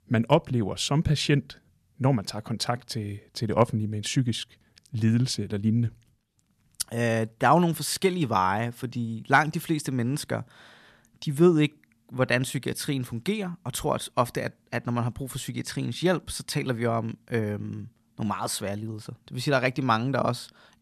man oplever som patient, når man tager kontakt til, til det offentlige med en psykisk lidelse eller lignende? Uh, der er jo nogle forskellige veje, fordi langt de fleste mennesker, de ved ikke, hvordan psykiatrien fungerer, og jeg tror at ofte, at når man har brug for psykiatriens hjælp, så taler vi om øhm, nogle meget svære lidelser. Det vil sige, at der er rigtig mange, der også,